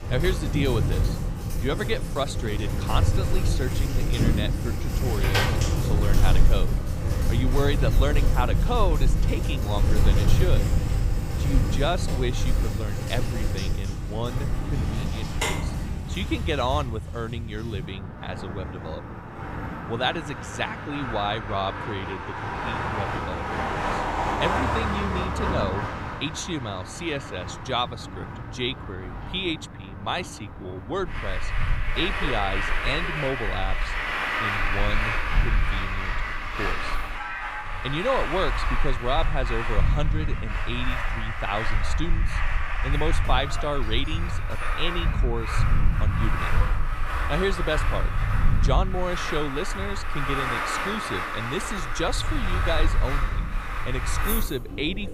now here's the deal with this do you ever get frustrated constantly searching the internet for tutorials to learn how to code are you worried that learning how to code is taking longer than it should? Do you just wish you could learn everything in one convenient place so you can get on with earning your living as a web developer? Well, that is exactly why Rob created the complete web developer course. Everything you need to know, HTML, CSS, JavaScript, jQuery, PHP, MySQL, WordPress, APIs, and mobile apps in one convenient course and you know it works because rob has over 183000 students and the most five-star ratings of any course on udemy now here's the best part john morris show listeners can get an exclusive and this is just for you guys only an exclusive